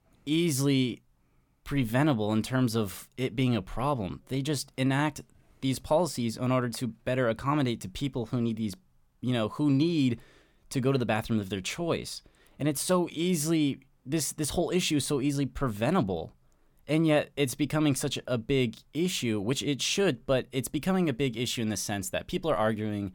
easily preventable in terms of it being a problem they just enact these policies in order to better accommodate to people who need these you know who need to go to the bathroom of their choice and it's so easily this this whole issue is so easily preventable and yet it's becoming such a big issue which it should but it's becoming a big issue in the sense that people are arguing